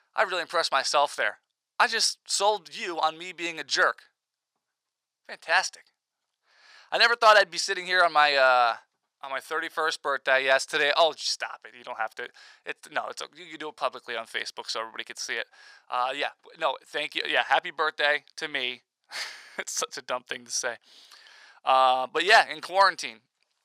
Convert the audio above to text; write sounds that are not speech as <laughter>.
i really impressed myself there i just sold you on me being a jerk fantastic i never thought i'd be sitting here on my uh, on my 31st birthday yesterday oh just stop it you don't have to it, no it's a, you, you do it publicly on facebook so everybody can see it uh, yeah no thank you yeah happy birthday to me <laughs> it's such a dumb thing to say uh, but yeah in quarantine